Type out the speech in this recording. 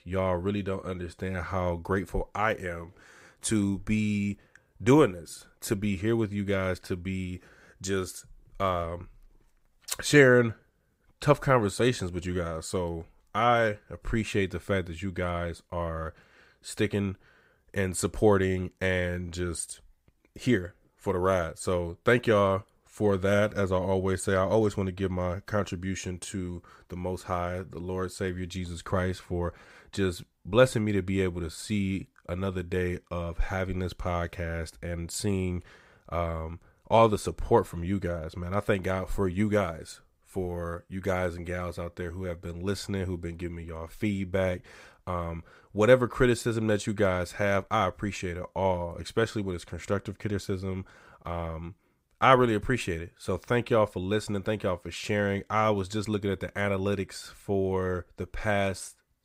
y'all really don't understand how grateful i am to be Doing this to be here with you guys, to be just um, sharing tough conversations with you guys. So, I appreciate the fact that you guys are sticking and supporting and just here for the ride. So, thank y'all for that. As I always say, I always want to give my contribution to the Most High, the Lord Savior Jesus Christ, for just blessing me to be able to see. Another day of having this podcast and seeing um, all the support from you guys, man. I thank God for you guys, for you guys and gals out there who have been listening, who've been giving me y'all feedback. Um, whatever criticism that you guys have, I appreciate it all, especially when it's constructive criticism. Um, I really appreciate it. So thank y'all for listening. Thank y'all for sharing. I was just looking at the analytics for the past